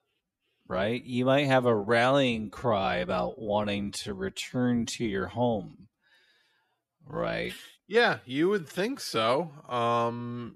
right? You might have a rallying cry about wanting to return to your home, right? Yeah, you would think so. Um,